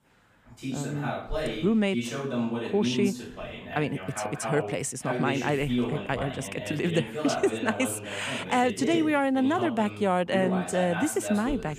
um, roommate, Koshi. I mean, it's, it's her place, it's not mine. I, I, I just get to live there, which is nice. Uh, today we are in another backyard and uh, this is my